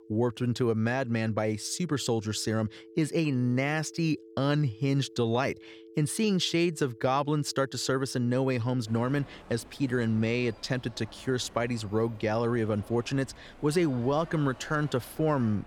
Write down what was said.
warped into a madman by a super soldier serum, is a nasty, unhinged delight. And seeing shades of Goblin start to service in No Way Home's Norman as Peter and May attempted to cure Spidey's rogue gallery of unfortunates was a welcome return to form